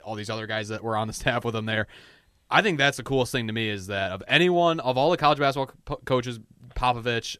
all these other guys that were on the staff with him there. I think that's the coolest thing to me is that of anyone of all the college basketball coaches, Popovich, uh,